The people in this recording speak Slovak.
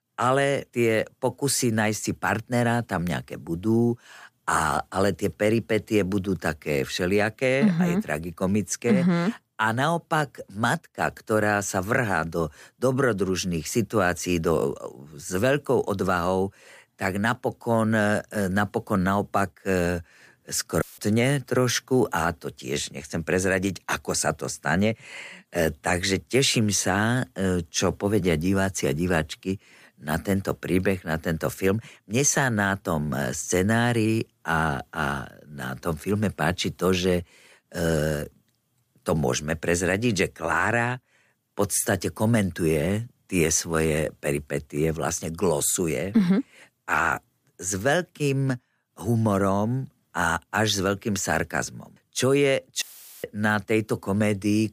ale tie pokusy nájsť si partnera, tam nejaké budú, a, ale tie peripetie budú také všelijaké, uh-huh. aj tragikomické. Uh-huh. A naopak matka, ktorá sa vrhá do dobrodružných situácií do, s veľkou odvahou, tak napokon, napokon naopak skrotne trošku, a to tiež nechcem prezradiť, ako sa to stane. Takže teším sa, čo povedia diváci a diváčky na tento príbeh, na tento film. Mne sa na tom scenári, a, a na tom filme páči to, že e, to môžeme prezradiť, že Klára v podstate komentuje tie svoje peripetie, vlastne glosuje uh-huh. a s veľkým humorom a až s veľkým sarkazmom. Čo je, čo na tejto komédii,